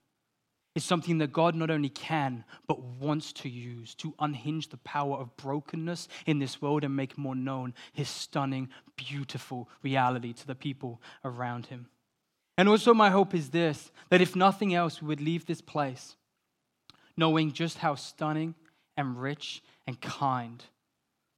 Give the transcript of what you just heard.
it's something that God not only can, but wants to use to unhinge the power of brokenness in this world and make more known His stunning, beautiful reality to the people around Him. And also, my hope is this that if nothing else, we would leave this place knowing just how stunning and rich and kind